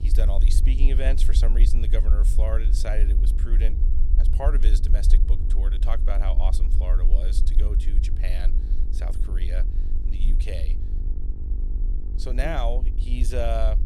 he's done all these speaking events. For some reason, the governor of Florida decided it was prudent as part of his domestic book tour to talk about how awesome florida was to go to japan south korea and the uk so now he's uh,